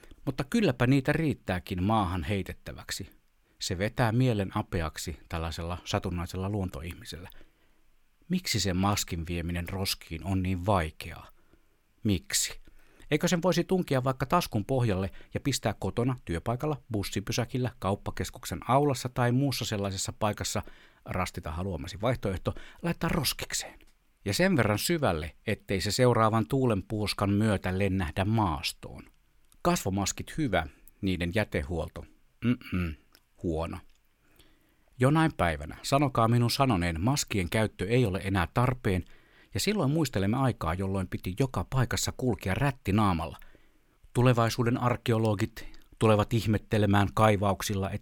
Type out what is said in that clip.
mutta kylläpä niitä riittääkin maahan heitettäväksi. Se vetää mielen apeaksi tällaisella satunnaisella luontoihmisellä. Miksi sen maskin vieminen roskiin on niin vaikeaa? Miksi? Eikö sen voisi tunkia vaikka taskun pohjalle ja pistää kotona, työpaikalla, bussipysäkillä, kauppakeskuksen aulassa tai muussa sellaisessa paikassa, rastita haluamasi vaihtoehto, laittaa roskikseen? Ja sen verran syvälle, ettei se seuraavan tuulenpuuskan myötä lennähdä maastoon. Kasvomaskit hyvä, niiden jätehuolto. mm huono. Jonain päivänä, sanokaa minun sanoneen, maskien käyttö ei ole enää tarpeen, ja silloin muistelemme aikaa, jolloin piti joka paikassa kulkea rätti naamalla. Tulevaisuuden arkeologit tulevat ihmettelemään kaivauksilla,